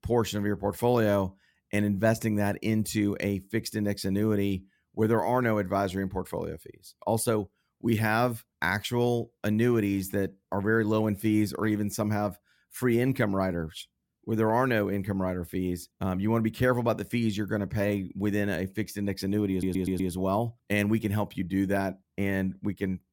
portion of your portfolio. And investing that into a fixed index annuity where there are no advisory and portfolio fees. Also, we have actual annuities that are very low in fees, or even some have free income riders where there are no income rider fees. Um, you want to be careful about the fees you're going to pay within a fixed index annuity as well. And we can help you do that, and we can